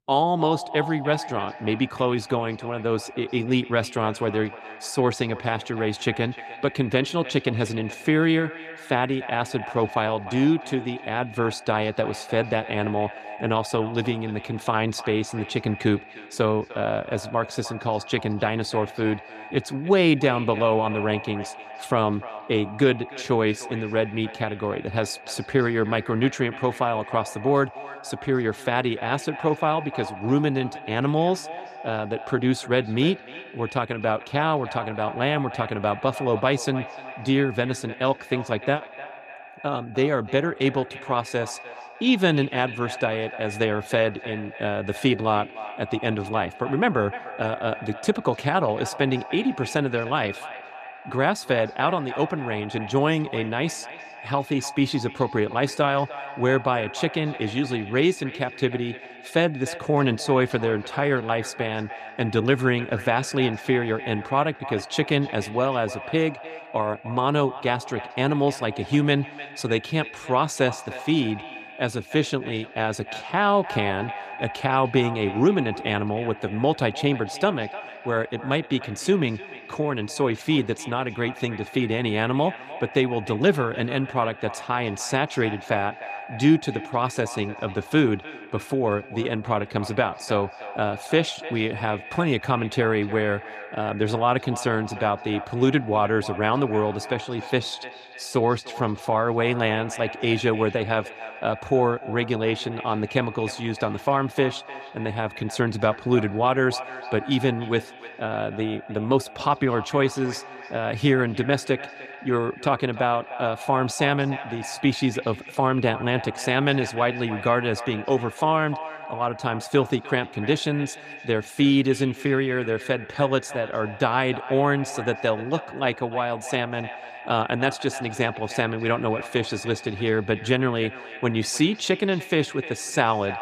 almost every restaurant, maybe Chloe's going to one of those elite restaurants where they're sourcing a pasture-raised chicken. But conventional chicken has an inferior fatty acid profile due to the adverse diet that was fed that animal, and also living in the confined space in the chicken coop. So, uh, as Mark Sisson calls chicken dinosaur food, it's way down below on the rankings from a good choice in the red meat category that has superior micronutrient profile across. the the board superior fatty acid profile because ruminant animals uh, that produce red meat we're talking about cow we're talking about lamb we're talking about buffalo bison deer venison elk things like that um, they are better able to process even an adverse diet as they are fed in uh, the feedlot at the end of life but remember uh, uh, the typical cattle is spending 80% of their life grass fed out on the open range enjoying a nice Healthy species appropriate lifestyle, whereby a chicken is usually raised in captivity, fed this corn and soy for their entire lifespan, and delivering a vastly inferior end product because chicken, as well as a pig, are monogastric animals like a human, so they can't process the feed. As efficiently as a cow can, a cow being a ruminant animal with the multi chambered stomach, where it might be consuming corn and soy feed. That's not a great thing to feed any animal, but they will deliver an end product that's high in saturated fat due to the processing of the food before the end product comes about. So, uh, fish, we have plenty of commentary where uh, there's a lot of concerns about the polluted waters around the world, especially fish sourced from faraway lands like Asia, where they have. Uh, poor regulation on the chemicals used on the farm fish, and they have concerns about polluted waters. But even with uh, the, the most popular choices uh, here in domestic, you're talking about uh, farm salmon. The species of farmed Atlantic salmon is widely regarded as being over farmed, a lot of times filthy, cramped conditions. Their feed is inferior. They're fed pellets that are dyed orange so that they'll look like a wild salmon. Uh, and that's just an example of salmon. We don't know what fish is listed here, but generally, when you see chicken and fish with the salad,